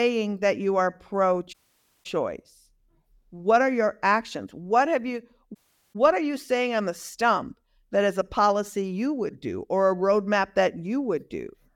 that you are pro choice what are your actions what have you what are you saying on the stump that is a policy you would do or a roadmap that you would do